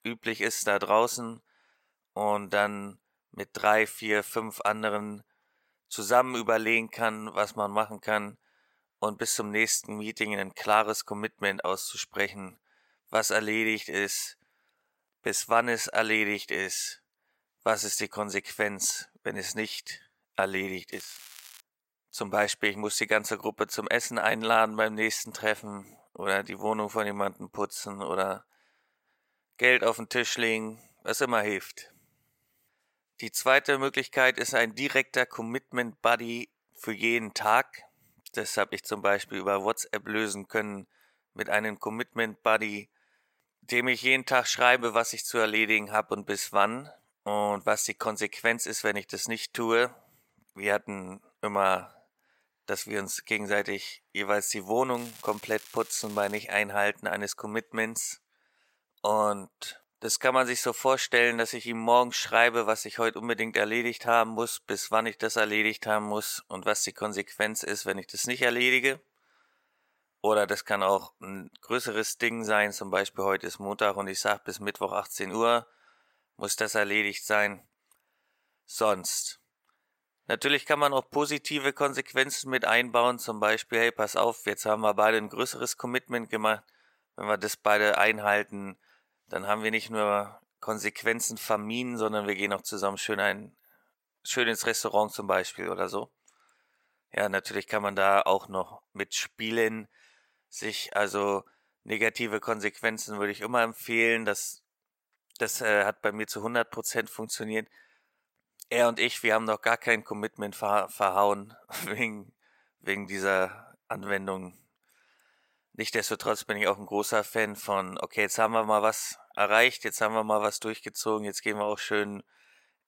üblich ist da draußen und dann mit drei, vier, fünf anderen zusammen überlegen kann, was man machen kann, und bis zum nächsten Meeting ein klares Commitment auszusprechen, was erledigt ist, bis wann es erledigt ist, was ist die Konsequenz, wenn es nicht erledigt ist. Zum Beispiel, ich muss die ganze Gruppe zum Essen einladen beim nächsten Treffen, oder die Wohnung von jemandem putzen, oder Geld auf den Tisch legen, was immer hilft. Die zweite Möglichkeit ist ein direkter Commitment-Buddy für jeden Tag. Das habe ich zum Beispiel über WhatsApp lösen können mit einem Commitment-Buddy, dem ich jeden Tag schreibe, was ich zu erledigen habe und bis wann und was die Konsequenz ist, wenn ich das nicht tue. Wir hatten immer, dass wir uns gegenseitig jeweils die Wohnung komplett putzen bei Nicht-Einhalten eines Commitments und das kann man sich so vorstellen, dass ich ihm morgen schreibe, was ich heute unbedingt erledigt haben muss, bis wann ich das erledigt haben muss und was die Konsequenz ist, wenn ich das nicht erledige. Oder das kann auch ein größeres Ding sein. Zum Beispiel, heute ist Montag und ich sag, bis Mittwoch 18 Uhr muss das erledigt sein. Sonst. Natürlich kann man auch positive Konsequenzen mit einbauen. Zum Beispiel, hey, pass auf, jetzt haben wir beide ein größeres Commitment gemacht. Wenn wir das beide einhalten, dann haben wir nicht nur Konsequenzen vermieden, sondern wir gehen auch zusammen schön ein, schön ins Restaurant zum Beispiel oder so. Ja, natürlich kann man da auch noch mitspielen, sich also negative Konsequenzen würde ich immer empfehlen. Das, das äh, hat bei mir zu 100 Prozent funktioniert. Er und ich, wir haben noch gar kein Commitment verha- verhauen wegen, wegen dieser Anwendung. Nichtsdestotrotz bin ich auch ein großer Fan von, okay, jetzt haben wir mal was erreicht, jetzt haben wir mal was durchgezogen, jetzt gehen wir auch schön